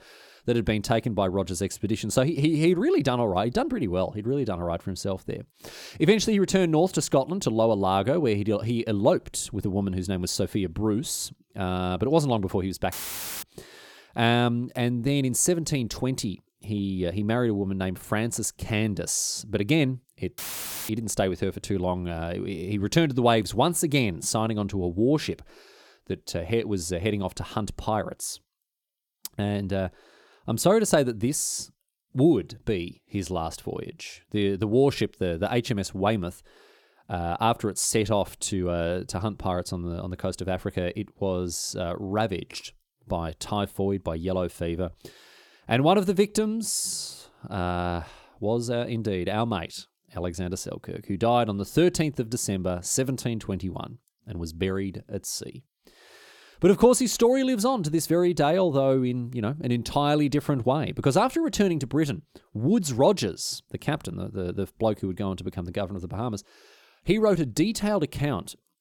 that had been taken by Roger's expedition. So he he would really done all right. He'd done pretty well. He'd really done all right for himself there. Eventually, he returned north to Scotland to Lower Largo, where he he eloped with a woman whose name was Sophia Bruce. Uh, but it wasn't long before he was back Um, and then in 1720. He, uh, he married a woman named frances candace. but again, it, he didn't stay with her for too long. Uh, he returned to the waves once again, signing onto a warship that uh, he, was uh, heading off to hunt pirates. and uh, i'm sorry to say that this would be his last voyage. the, the warship, the, the hms weymouth, uh, after it set off to, uh, to hunt pirates on the, on the coast of africa, it was uh, ravaged by typhoid, by yellow fever. And one of the victims uh, was uh, indeed our mate Alexander Selkirk, who died on the thirteenth of December, seventeen twenty-one, and was buried at sea. But of course, his story lives on to this very day, although in you know an entirely different way. Because after returning to Britain, Woods Rogers, the captain, the the, the bloke who would go on to become the governor of the Bahamas, he wrote a detailed account